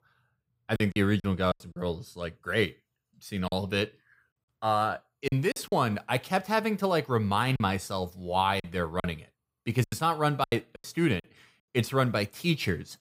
I think the original Gossip Girl is like great. I've seen all of it. Uh, in this one i kept having to like remind myself why they're running it because it's not run by a student it's run by teachers